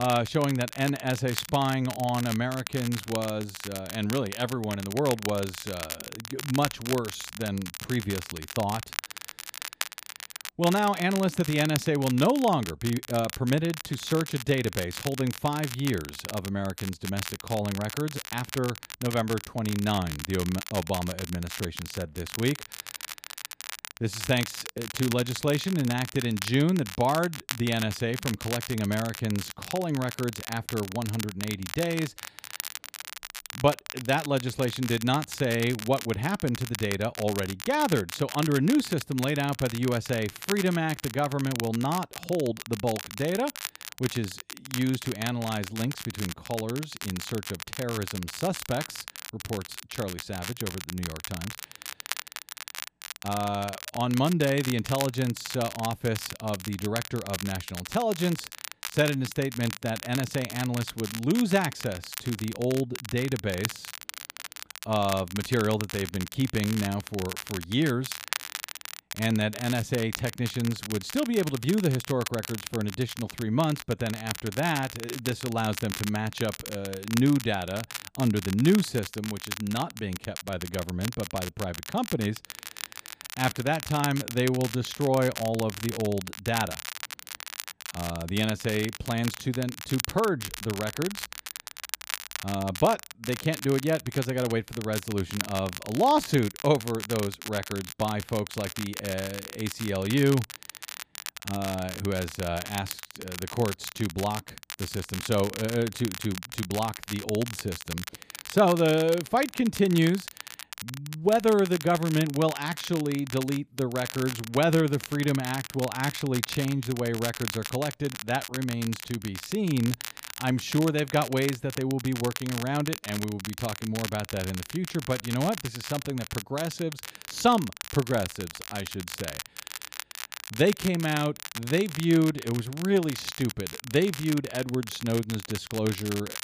showing that nsa spying on americans was uh, and really everyone in the world was uh, much worse than previously thought well, now analysts that the NSA will no longer be uh, permitted to search a database holding five years of Americans' domestic calling records after November 29, the Obama administration said this week. This is thanks to legislation enacted in June that barred the NSA from collecting Americans' calling records after 180 days but that legislation did not say what would happen to the data already gathered so under a new system laid out by the usa freedom act the government will not hold the bulk data which is used to analyze links between callers in search of terrorism suspects reports charlie savage over at the new york times uh, on monday the intelligence office of the director of national intelligence Said in a statement that NSA analysts would lose access to the old database of material that they've been keeping now for, for years, and that NSA technicians would still be able to view the historic records for an additional three months. But then after that, this allows them to match up uh, new data under the new system, which is not being kept by the government but by the private companies. After that time, they will destroy all of the old data. Uh, the NSA plans to then to purge the records. Uh, but they can't do it yet because they got to wait for the resolution of a lawsuit over those records by folks like the uh, ACLU uh, who has uh, asked uh, the courts to block the system. So uh, to to to block the old system. So the fight continues. Whether the government will actually delete the records, whether the Freedom Act will actually change the way records are collected, that remains to be seen. I'm sure they've got ways that they will be working around it, and we will be talking more about that in the future. But you know what? This is something that progressives, some progressives, I should say, they came out they viewed it was really stupid they viewed edward snowden's